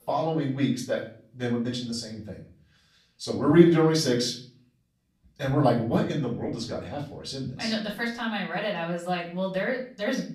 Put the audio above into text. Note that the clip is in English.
following weeks, that then would mention the same thing. So we're reading Deuteronomy six, and we're like, "What in the world does God have for us in this?" I know the first time I read it, I was like, "Well, there there's